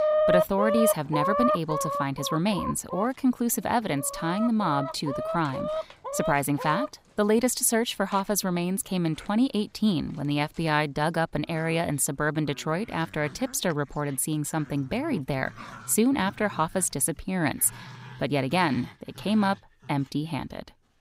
but authorities have never been able to find his remains or conclusive evidence tying the mob to the crime. Surprising fact, the latest search for Hoffa's remains came in 2018 when the FBI dug up an area in suburban Detroit after a tipster reported seeing something buried there soon after Hoffa's disappearance. But yet again, they came up empty handed.